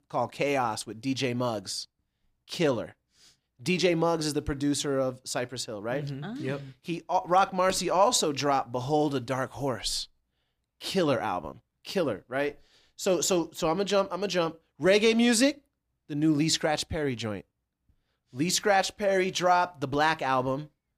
called chaos with dj muggs killer dj muggs is the producer of cypress hill right mm-hmm. oh. yep he rock Marcy also dropped behold a dark horse killer album killer right so so so I'm a jump I'm a jump reggae music, the new Lee Scratch Perry joint. Lee Scratch Perry dropped the Black album,